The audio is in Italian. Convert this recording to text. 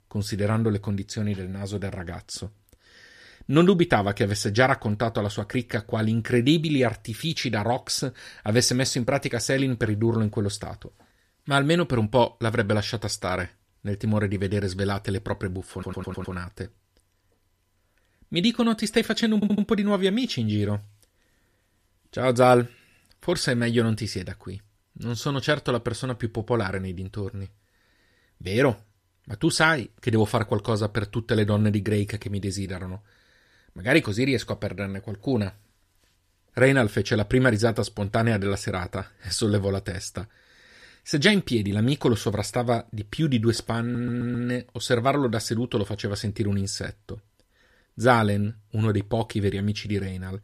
considerando le condizioni del naso del ragazzo. Non dubitava che avesse già raccontato alla sua cricca quali incredibili artifici da Rox avesse messo in pratica Selin per ridurlo in quello stato. Ma almeno per un po' l'avrebbe lasciata stare, nel timore di vedere svelate le proprie buffonate. Mi dicono ti stai facendo un po' di nuovi amici in giro. Ciao Zal. Forse è meglio non ti sieda qui. Non sono certo la persona più popolare nei dintorni. Vero, ma tu sai che devo fare qualcosa per tutte le donne di Grey che mi desiderano. Magari così riesco a perderne qualcuna. Reinal fece la prima risata spontanea della serata e sollevò la testa. Se già in piedi l'amico lo sovrastava di più di due spanne, osservarlo da seduto lo faceva sentire un insetto. Zalen, uno dei pochi veri amici di Reinal,